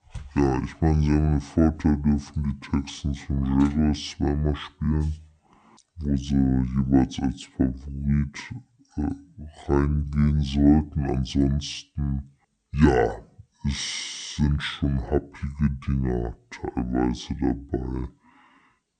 Ja, ich meine, sie haben den Vorteil, dürfen die Texans von Jaguars zweimal spielen, wo sie jeweils als Favorit äh, reingehen sollten. Ansonsten, ja, es sind schon happige Dinger teilweise dabei.